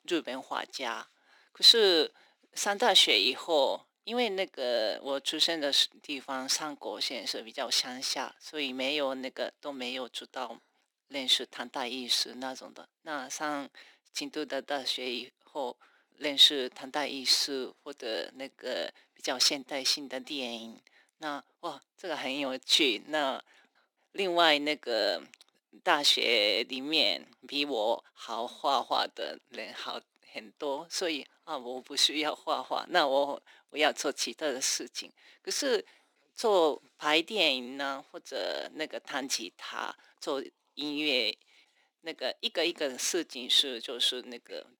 日本画家。可是上大学以后，因为那个我出生的地方上国县是比较乡下，所以没有那个都没有知道认识唐代艺术那种的。那上京都的大学以后。认识唐代艺术，或者那个比较现代性的电影，那哇，这个很有趣。那另外那个大学里面比我好画画的人好很多，所以啊，我不需要画画，那我我要做其他的事情。可是做拍电影呢，或者那个弹吉他、做音乐，那个一个一个事情是就是那个